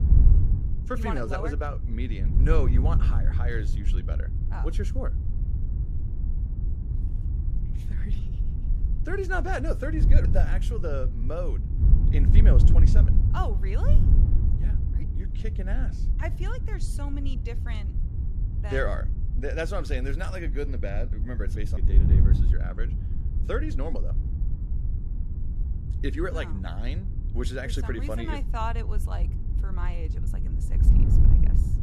for you females. That lower? was about median. No, you want higher. Higher is usually better. Oh. What's your score? 30. 30 not bad. No, 30's good. The actual, the mode in females 27 oh really yeah you- you're kicking ass i feel like there's so many different that there are Th- that's what i'm saying there's not like a good and the bad remember it's based on like day-to-day versus your average 30 is normal though if you were at no. like 9 which is actually for some pretty reason, funny i if- thought it was like for my age it was like in the 60s but i guess